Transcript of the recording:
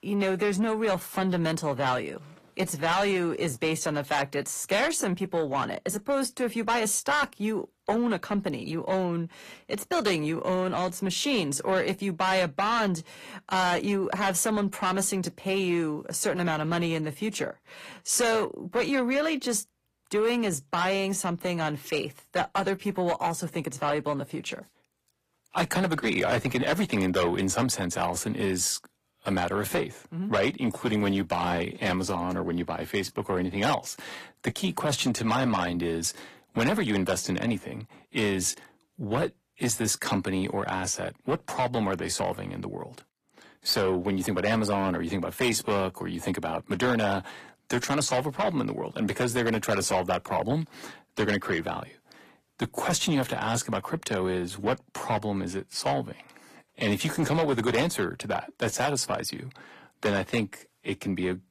you know there's no real fundamental value its value is based on the fact it's scarce and people want it as opposed to if you buy a stock you own a company you own it's building you own all its machines or if you buy a bond uh, you have someone promising to pay you a certain amount of money in the future so what you're really just doing is buying something on faith that other people will also think it's valuable in the future i kind of agree i think in everything though in some sense allison is a matter of faith, mm-hmm. right? Including when you buy Amazon or when you buy Facebook or anything else. The key question to my mind is whenever you invest in anything, is what is this company or asset, what problem are they solving in the world? So when you think about Amazon or you think about Facebook or you think about Moderna, they're trying to solve a problem in the world. And because they're going to try to solve that problem, they're going to create value. The question you have to ask about crypto is what problem is it solving? and if you can come up with a good answer to that that satisfies you then i think it can be a